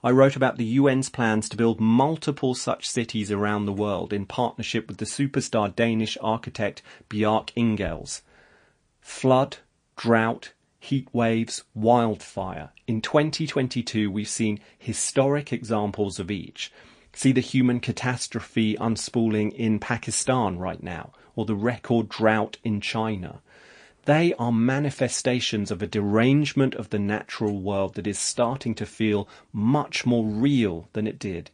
I wrote about the UN's plans to build multiple such cities around the world in partnership with the superstar Danish architect Björk Ingels. Flood, drought, heat waves, wildfire. In 2022, we've seen historic examples of each. See the human catastrophe unspooling in Pakistan right now. Or the record drought in China. They are manifestations of a derangement of the natural world that is starting to feel much more real than it did